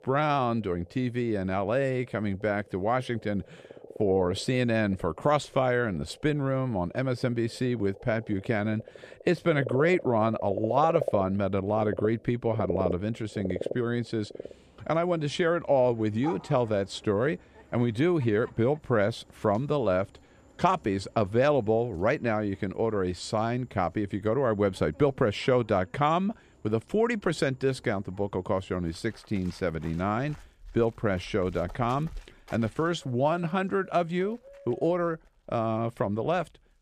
Brown, doing TV in LA, coming back to Washington for CNN for Crossfire and the Spin Room on MSNBC with Pat Buchanan. It's been a great run, a lot of fun, met a lot of great people, had a lot of interesting experiences. And I wanted to share it all with you, tell that story. And we do hear Bill Press from the left. Copies available right now. You can order a signed copy if you go to our website, BillPressShow.com, with a 40% discount. The book will cost you only $16.79. BillPressShow.com. And the first 100 of you who order uh, from the left